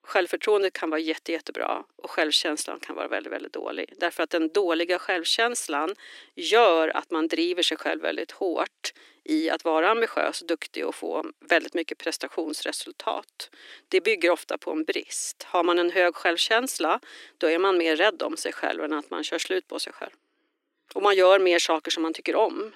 Självförtroendet kan vara jätte, jättebra och självkänslan kan vara väldigt, väldigt dålig. Därför att den dåliga självkänslan gör att man driver sig själv väldigt hårt i att vara ambitiös, duktig och få väldigt mycket prestationsresultat. Det bygger ofta på en brist. Har man en hög självkänsla, då är man mer rädd om sig själv än att man kör slut på sig själv. Och Man gör mer saker som man tycker om,